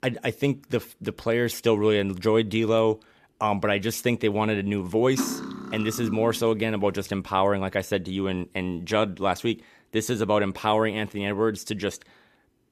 I, I think the, the players still really enjoyed D'Lo, um, but I just think they wanted a new voice, and this is more so, again, about just empowering, like I said to you and, and Judd last week, this is about empowering Anthony Edwards to just